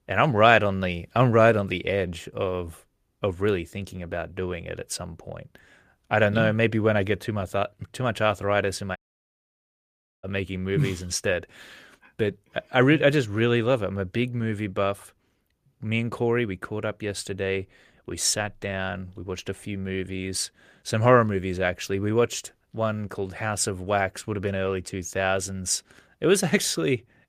and I'm right on the I'm right on the edge of of really thinking about doing it at some point. I don't yeah. know. Maybe when I get too much too much arthritis in my start making movies instead but I, re- I just really love it. i'm a big movie buff. me and corey, we caught up yesterday. we sat down, we watched a few movies, some horror movies actually. we watched one called house of wax, would have been early 2000s. it was actually,